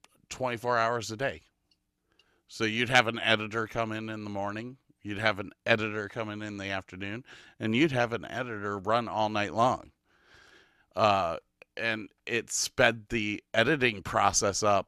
24 hours a day so you'd have an editor come in in the morning. You'd have an editor come in, in the afternoon, and you'd have an editor run all night long. Uh, and it sped the editing process up